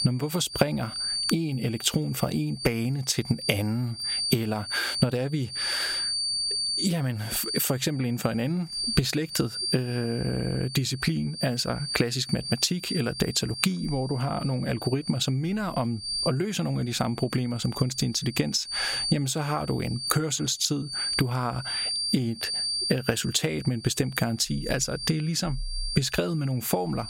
når man hvorfor springer en elektron fra en bane til den anden, eller når det er, at vi jamen, for eksempel inden for en anden beslægtet øh, disciplin, altså klassisk matematik eller datalogi, hvor du har nogle algoritmer, som minder om og løser nogle af de samme problemer som kunstig intelligens, jamen så har du en kørselstid, du har et, et resultat med en bestemt garanti. Altså det er ligesom beskrevet med nogle formler,